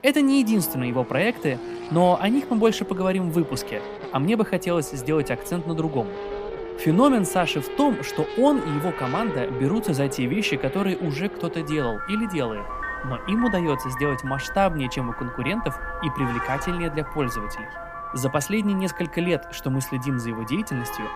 Это не единственные его проекты, но о них мы больше поговорим в выпуске, а мне бы хотелось сделать акцент на другом Феномен Саши в том, что он и его команда берутся за те вещи, которые уже кто-то делал или делает, но им удается сделать масштабнее, чем у конкурентов, и привлекательнее для пользователей. За последние несколько лет, что мы следим за его деятельностью,